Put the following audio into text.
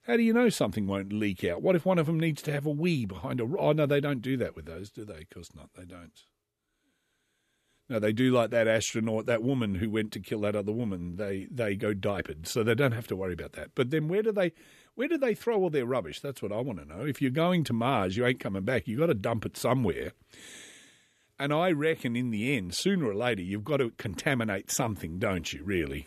How do you know something won't leak out? What if one of them needs to have a wee behind a? Oh no, they don't do that with those, do they? Because not, they don't. Now, they do like that astronaut, that woman who went to kill that other woman. They they go diapered, so they don't have to worry about that. But then where do they where do they throw all their rubbish? That's what I want to know. If you're going to Mars, you ain't coming back, you've got to dump it somewhere. And I reckon in the end, sooner or later, you've got to contaminate something, don't you, really?